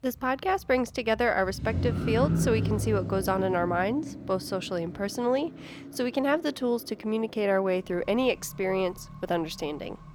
this podcast brings together our respective fields so we can see what goes on in our minds both socially and personally so we can have the tools to communicate our way through any experience with understanding